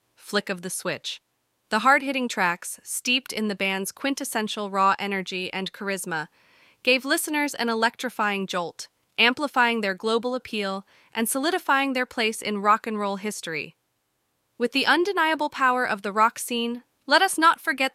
flick of the switch the hard hitting tracks, steeped in the band's quintessential raw energy and charisma, gave listeners an electrifying jolt, amplifying their global appeal and solidifying their place in rock and roll history. With the undeniable power of the rock scene, let us not forget